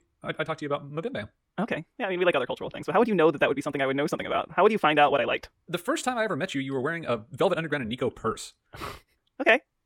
I'd, I'd talk to you about Mbimbe. okay yeah, I mean, we like other cultural things, but how would you know that that would be something I would know something about? How would you find out what I liked? The first time I ever met you, you were wearing a velvet underground and Nico purse. okay,